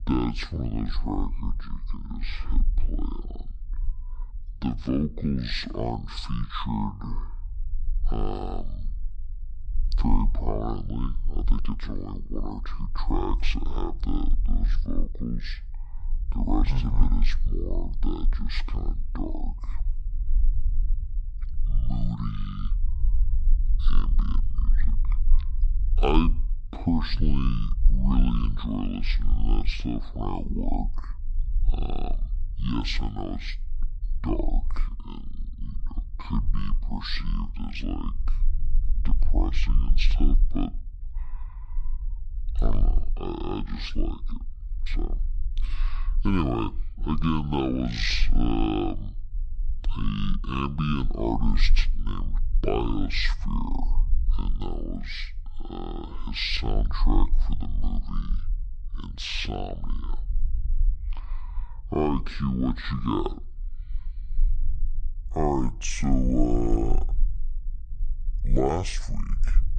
that's one of those records you can just hit play on. The vocals aren't featured um, very prominently. I think it's only one or two tracks that have that, those vocals. The rest mm-hmm. of it is more of that just kind of dark, moody ambient music i personally really enjoy listening to that stuff when i work um, yes i know it's dark and you know could be perceived as like depressing and stuff but i don't know i, I just like it so anyway again that was um, a ambient artist named biosphere and that was uh, his soundtrack for the movie insomnia all right q what you got all right so uh, last week